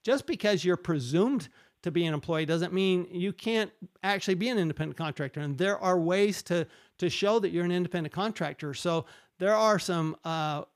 just because you're presumed to be an employee doesn't mean you can't actually be an independent contractor and there are ways to to show that you're an independent contractor, so there are some uh,